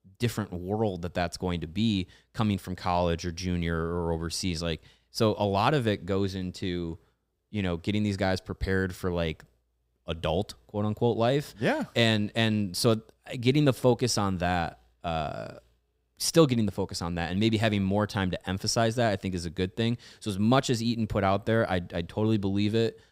different world that that's going to be coming from college or junior or overseas. Like, so a lot of it goes into, you know, getting these guys prepared for like adult quote unquote life. Yeah, and and so. Getting the focus on that, uh, still getting the focus on that, and maybe having more time to emphasize that, I think is a good thing. So as much as Eaton put out there, I, I totally believe it.